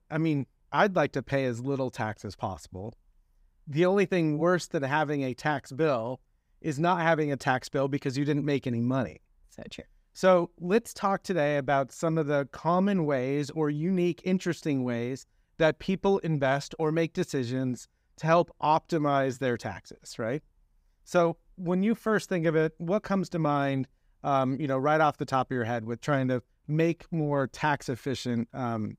I mean, I'd like to pay as little tax as possible. The only thing worse than having a tax bill is not having a tax bill because you didn't make any money. So true. So let's talk today about some of the common ways or unique, interesting ways that people invest or make decisions. To help optimize their taxes, right? So, when you first think of it, what comes to mind, um, you know, right off the top of your head with trying to make more tax efficient um,